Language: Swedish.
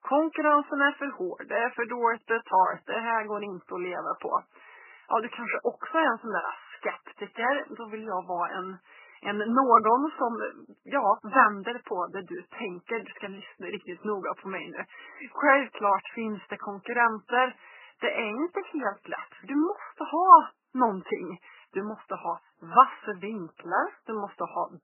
Konkurrensen är för hård. Det är för dåligt betalt. Det här går inte att leva på. Ja, du kanske också är en sån där skeptiker. Då vill jag vara en, en någon som ja, vänder på det du tänker. Du ska lyssna riktigt noga på mig nu. Självklart finns det konkurrenter. Det är inte helt lätt, för du måste ha någonting. Du måste ha vassa vinklar, du måste ha